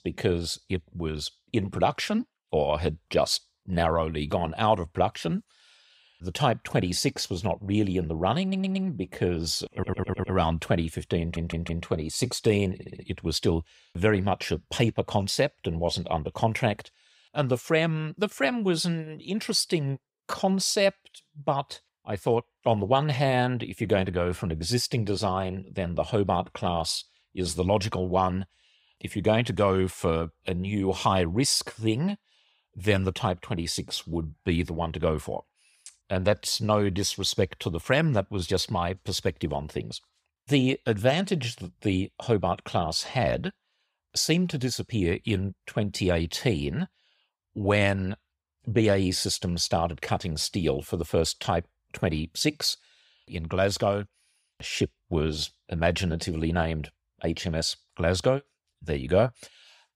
because it was in production or had just narrowly gone out of production. The Type 26 was not really in the running because around 2015, 2016, it was still very much a paper concept and wasn't under contract. And the Frem, the Frem was an interesting concept, but I thought, on the one hand, if you're going to go for an existing design, then the Hobart class is the logical one. If you're going to go for a new high risk thing, then the Type 26 would be the one to go for. And that's no disrespect to the Frem. That was just my perspective on things. The advantage that the Hobart class had seemed to disappear in 2018 when BAE Systems started cutting steel for the first Type. 26 in glasgow a ship was imaginatively named hms glasgow there you go